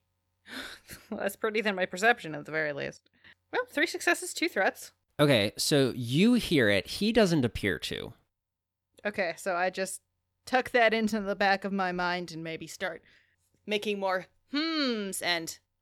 less pretty than my perception, at the very least. Well, three successes, two threats. Okay, so you hear it. He doesn't appear to. Okay, so I just tuck that into the back of my mind and maybe start making more hms and